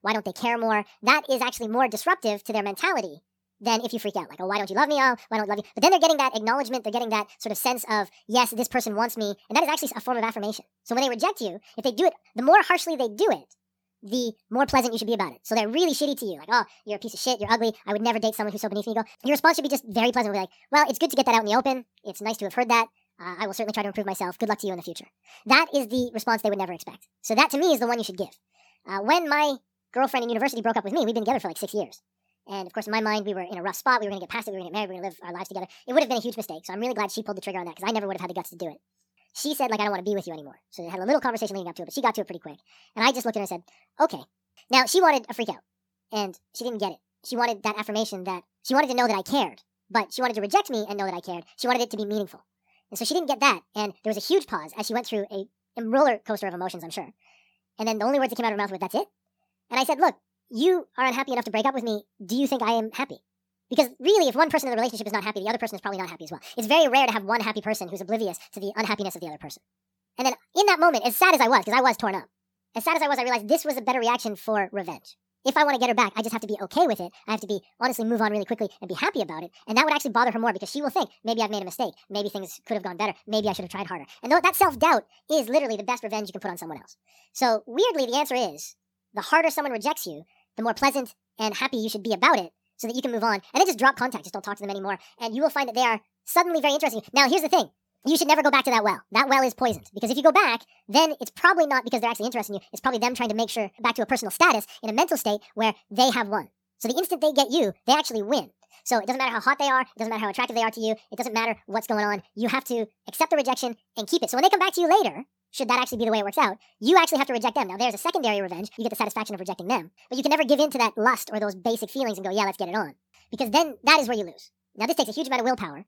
Why don't they care more? That is actually more disruptive to their mentality than if you freak out. Like, oh, why don't you love me? Oh, why don't I love you? But then they're getting that acknowledgement. They're getting that sort of sense of, yes, this person wants me. And that is actually a form of affirmation. So when they reject you, if they do it, the more harshly they do it, the more pleasant you should be about it. So they're really shitty to you. Like, oh, you're a piece of shit. You're ugly. I would never date someone who's so beneath me. You go, your response should be just very pleasant. We'll be like, well, it's good to get that out in the open. It's nice to have heard that. Uh, I will certainly try to improve myself. Good luck to you in the future. That is the response they would never expect. So that to me is the one you should give. Uh, when my... Girlfriend in university broke up with me. We'd been together for like six years. And of course, in my mind, we were in a rough spot. We were going to get past it. We were going to get married. We we're going to live our lives together. It would have been a huge mistake. So I'm really glad she pulled the trigger on that because I never would have had the guts to do it. She said, like, I don't want to be with you anymore. So they had a little conversation leading up to it, but she got to it pretty quick. And I just looked at her and said, Okay. Now she wanted a freak out. And she didn't get it. She wanted that affirmation that she wanted to know that I cared, but she wanted to reject me and know that I cared. She wanted it to be meaningful. And so she didn't get that. And there was a huge pause as she went through a roller coaster of emotions, I'm sure. And then the only words that came out of her mouth were, That's it. And I said, Look, you are unhappy enough to break up with me. Do you think I am happy? Because really, if one person in the relationship is not happy, the other person is probably not happy as well. It's very rare to have one happy person who's oblivious to the unhappiness of the other person. And then in that moment, as sad as I was, because I was torn up, as sad as I was, I realized this was a better reaction for revenge. If I want to get her back, I just have to be okay with it. I have to be honestly move on really quickly and be happy about it and that would actually bother her more because she will think maybe i've made a mistake maybe things could have gone better maybe i should have tried harder and though that self doubt is literally the best revenge you can put on someone else so weirdly the answer is the harder someone rejects you the more pleasant and happy you should be about it so that you can move on and then just drop contact just don't talk to them anymore and you will find that they are suddenly very interesting you. Now here's the thing. You should never go back to that well. That well is poisoned because if you go back then it's probably not because they're actually interested in you, it's probably them trying to make sure back to a personal status in a mental state where they have won. So the instant they get you, they actually win. So it doesn't matter how hot they are, it doesn't matter how attractive they are to you, it doesn't matter what's going on. You have to accept the rejection and keep it. So when they come back to you later, should that actually be the way it works out, you actually have to reject them. Now, there's a secondary revenge. You get the satisfaction of rejecting them, but you can never give in to that lust or those basic feelings and go, yeah, let's get it on. Because then that is where you lose. Now, this takes a huge amount of willpower.